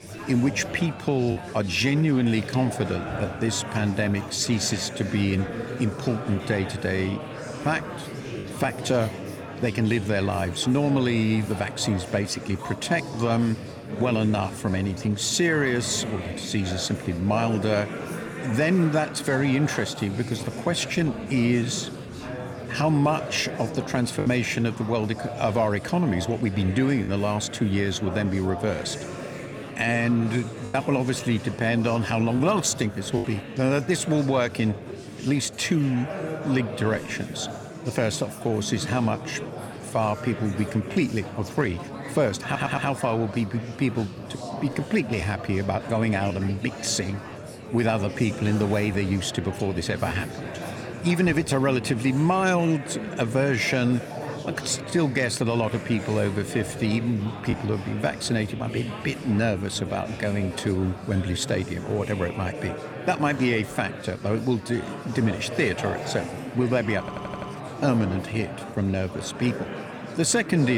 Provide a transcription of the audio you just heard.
in which people are genuinely confident that this pandemic ceases to be an important day to day fact. Factor, they can live their lives normally, the vaccines basically protect them well enough from anything serious, or the disease is simply milder. Then that's very interesting because the question is how much of the transformation of the world of our economies, what we've been doing in the last two years, will then be reversed. And that will obviously depend on how long lasting this will be. This will work in at least two linked directions. The first, of course, is how much far people will be completely or free. First, how far will be people to be completely happy about going out and mixing with other people in the way they used to before this ever happened? Even if it's a relatively mild aversion, one could still guess that a lot of people over fifty, even people who've been vaccinated, might be a bit nervous about going to Wembley Stadium or whatever it might be. That might be a factor, though it will d- diminish theatre and so forth. Will there be a Permanent hit from nervous people. The second